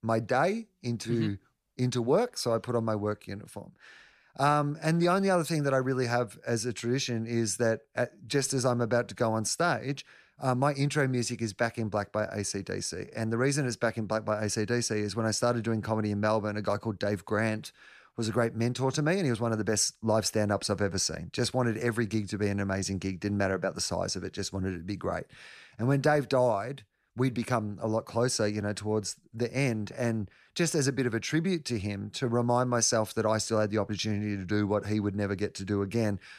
my day into mm-hmm. into work so i put on my work uniform um, and the only other thing that i really have as a tradition is that at, just as i'm about to go on stage uh, my intro music is Back in Black by ACDC. And the reason it's Back in Black by ACDC is when I started doing comedy in Melbourne, a guy called Dave Grant was a great mentor to me. And he was one of the best live stand ups I've ever seen. Just wanted every gig to be an amazing gig. Didn't matter about the size of it. Just wanted it to be great. And when Dave died, We'd become a lot closer, you know, towards the end. And just as a bit of a tribute to him to remind myself that I still had the opportunity to do what he would never get to do again,